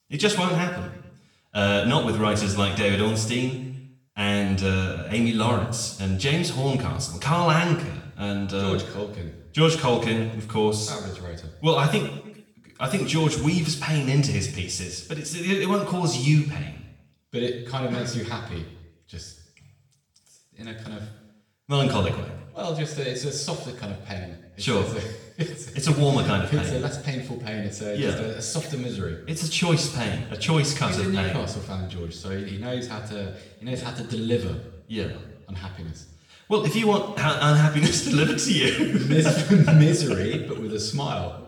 It just won't happen. Uh, not with writers like David Ornstein and uh, Amy Lawrence and James Horncastle, Carl Anker, and uh, George Colkin. George Colkin, of course. Fabulous writer. Well, I think I think George weaves pain into his pieces, but it's, it won't cause you pain. But it kind of makes you happy, just. In a kind of melancholic way. Well, just a, it's a softer kind of pain. It's, sure. It's a, it's, it's a warmer kind of it's pain. It's a less painful pain. It's a, yeah. just a, a Softer misery. It's a choice pain. A choice it, cut of pain. He's a Newcastle fan, George, so he knows how to he knows yeah. how to deliver. Yeah. Unhappiness. Well, if you want ha- unhappiness delivered to you, Mis- misery, but with a smile.